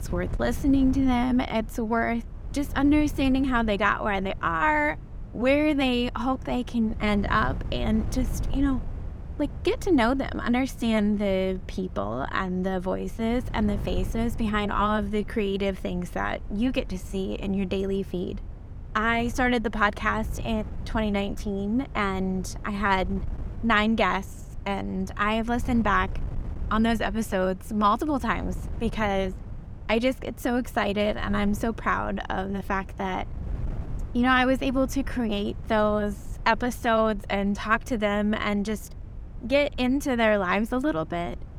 worth listening to them, it's worth. Just understanding how they got where they are, where they hope they can end up, and just, you know, like get to know them, understand the people and the voices and the faces behind all of the creative things that you get to see in your daily feed. I started the podcast in 2019 and I had nine guests, and I have listened back on those episodes multiple times because. I just get so excited and I'm so proud of the fact that, you know, I was able to create those episodes and talk to them and just get into their lives a little bit.